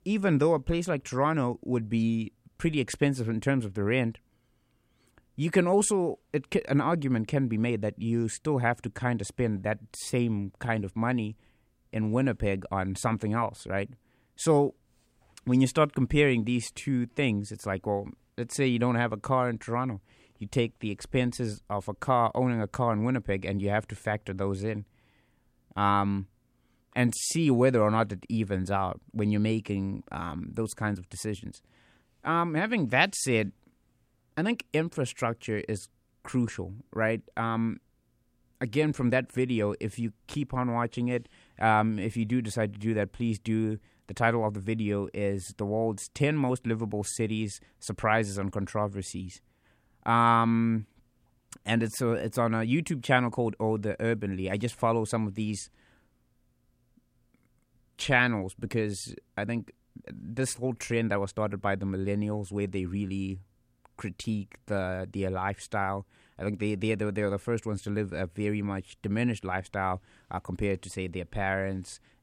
even though a place like Toronto would be pretty expensive in terms of the rent, you can also it, an argument can be made that you still have to kind of spend that same kind of money in Winnipeg on something else, right? So when you start comparing these two things, it's like, well, let's say you don't have a car in Toronto, you take the expenses of a car, owning a car in Winnipeg, and you have to factor those in, um, and see whether or not it evens out when you're making um, those kinds of decisions. Um, having that said. I think infrastructure is crucial, right? Um, again, from that video, if you keep on watching it, um, if you do decide to do that, please do. The title of the video is The World's 10 Most Livable Cities Surprises and Controversies. Um, and it's a, it's on a YouTube channel called Oh The Urbanly. I just follow some of these channels because I think this whole trend that was started by the millennials, where they really. Critique the, their lifestyle. I think they, they're, they're the first ones to live a very much diminished lifestyle uh, compared to, say, their parents